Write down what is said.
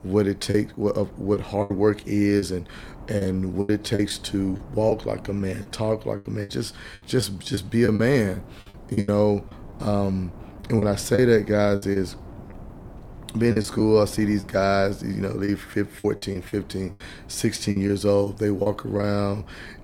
what it takes what of what hard work is and and what it takes to walk like a man talk like a man just just just be a man you know um and when i say that guys is being in school i see these guys you know they're 14 15 16 years old they walk around